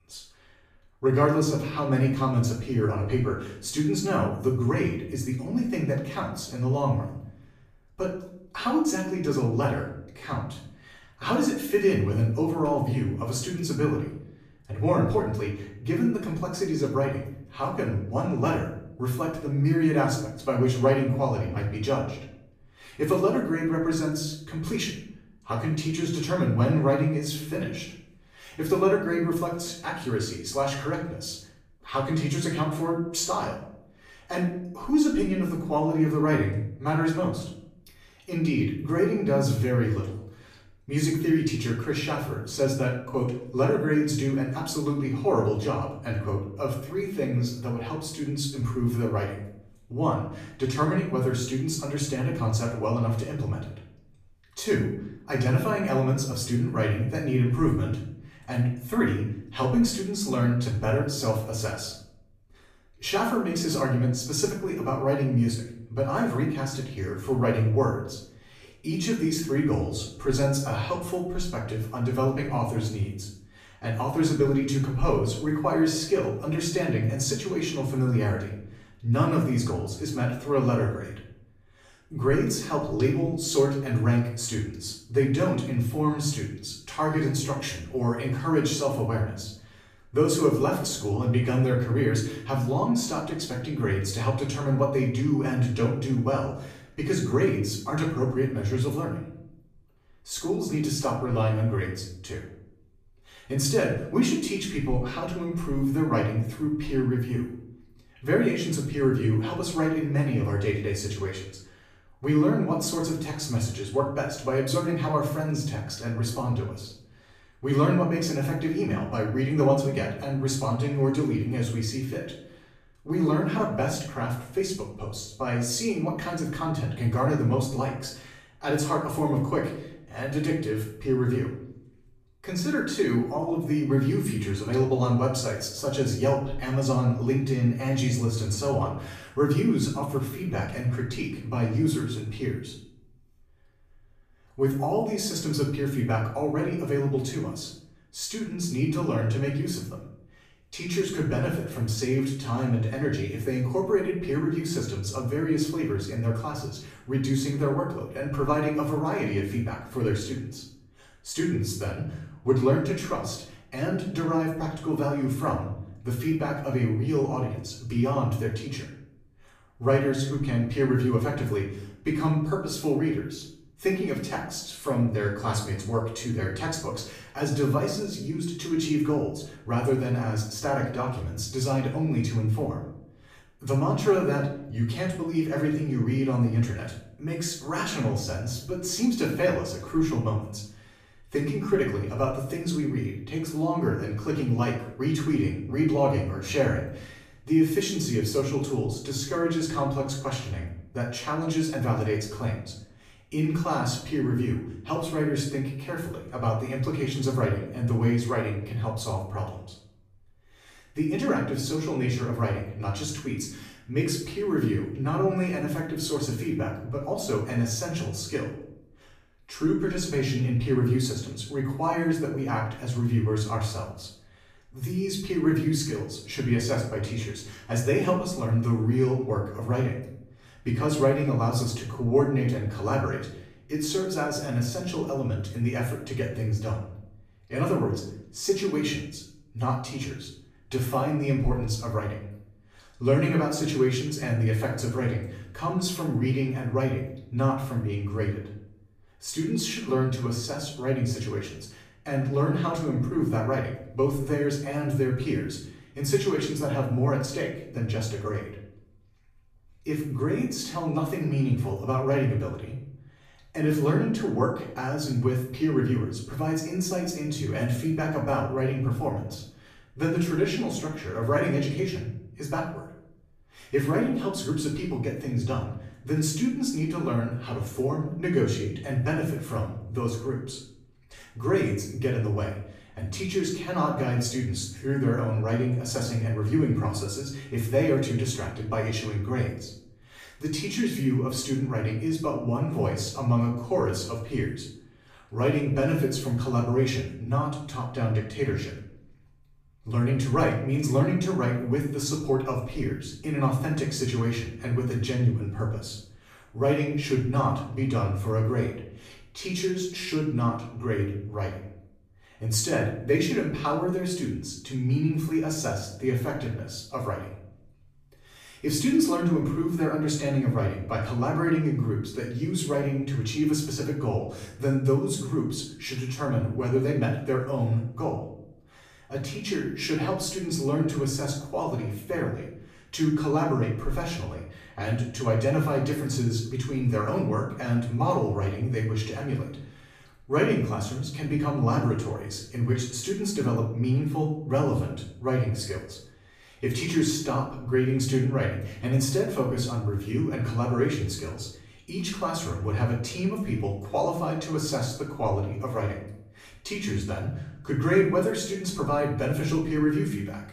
Regardless of how many comments appear on a paper, students know the grade is the only thing that counts in the long run. But how exactly does a letter count? How does it fit in with an overall view of a student's ability? And more importantly, given the complexities of writing, how can one letter reflect the myriad aspects by which writing quality might be judged? If a letter grade represents completion, how can teachers determine when writing is finished? If the letter grade reflects accuracy slash correctness, how can teachers account for style? And whose opinion of the quality of the writing matters most? Indeed, grading does very little. Music theory teacher Chris Schaffer says that, quote, letter grades do an absolutely horrible job, end quote, of three things that would help students improve their writing. One, determining whether students understand a concept well enough to implement it. Two, identifying elements of student writing that need improvement. And three, helping students learn to better self assess. Schaffer makes his argument specifically about writing music, but I've recast it here for writing words. Each of these three goals presents a helpful perspective on developing authors' needs. An author's ability to compose requires skill, understanding, and situational familiarity. None of these goals is met through a letter grade. Grades help label, sort, and rank students. They don't inform students, target instruction, or encourage self-awareness. Those who have left school and begun their careers have long stopped expecting grades to help determine what they do and don't do well because grades aren't appropriate measures of learning. Schools need to stop relying on grades, too. Instead, we should teach people how to improve their writing through peer review. Variations of peer review help us write in many of our day to day situations. We learn what sorts of text messages work best by observing how our friends text and respond to us. We learn what makes an effective email by reading the ones we get and responding or deleting as we see fit. We learn how to best craft Facebook posts by seeing what kinds of content can garner the most likes, at its heart, a form of quick and addictive peer review. Consider, too, all of the review features available on websites such as Yelp, Amazon, LinkedIn, Angie's List, and so on. Reviews offer feedback and critique by users and peers. With all these systems of peer feedback already available to us, students need to learn to make use of them. Teachers could benefit from saved time and energy if they incorporated peer review systems of various flavors in their classes, reducing their workload and providing a variety of feedback for their students. Students, then, would learn to trust and derive practical value from the feedback of a real audience beyond their teacher. Writers who can peer review effectively become purposeful readers. Thinking of texts from their classmates' work to their textbooks as devices used to achieve goals rather than as static documents designed only to inform. The mantra that you can't believe everything you read on the internet makes rational sense but seems to fail us at crucial moments. Thinking critically about the things we read takes longer than clicking like, retweeting, reblogging, or sharing. The efficiency of social tools discourages complex questioning that challenges and validates claims. In-class peer review helps writers think carefully about the implications of writing and the ways writing can help solve problems. The interactive social nature of writing, not just tweets, makes peer review not only an effective source of feedback, but also an essential skill. True participation in peer review systems requires that we act as reviewers ourselves. These peer review skills should be assessed by teachers, as they help us learn the real work of writing. Because writing allows us to coordinate and collaborate, it serves as an essential element in the effort to get things done. In other words, situations, not teachers, define the importance of writing. Learning about situations and the effects of writing comes from reading and writing, not from being graded. Students should learn to assess writing situations and learn how to improve that writing, both theirs and their peers, in situations that have more at stake than just a grade. If grades tell nothing meaningful about writing ability, and if learning to work as and with peer reviewers provides insights into and feedback about writing performance, then the traditional structure of writing education is backward. If writing helps groups of people get things done, then students need to learn how to form, negotiate, and benefit from those groups. Grades get in the way, and teachers cannot guide students through their own writing, assessing, and reviewing processes if they are too distracted by issuing grades. The teacher's view of student writing is but one voice among a chorus of peers. Writing benefits from collaboration, not top-down dictatorship. Learning to write means learning to write with the support of peers, in an authentic situation, and with a genuine purpose. Writing should not be done for a grade. Teachers should not grade writing. Instead, they should empower their students to meaningfully assess the effectiveness of writing. If students learn to improve their understanding of writing by collaborating in groups that use writing to achieve a specific goal, then those groups should determine whether they met their own goal. A teacher should help students learn to assess quality fairly. To collaborate professionally and to identify differences between their own work and model writing they wish to emulate. Writing classrooms can become laboratories in which students develop meaningful, relevant writing skills. If teachers stop grading student writing and instead focus on review and collaboration skills, each classroom would have a team of people qualified to assess the quality of writing. Teachers, then, could grade whether students provide beneficial peer review feedback